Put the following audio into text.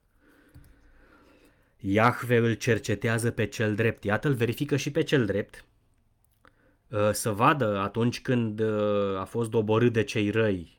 Iahve îl cercetează pe cel drept. Iată, îl verifică și pe cel drept. Să vadă atunci când a fost doborât de cei răi.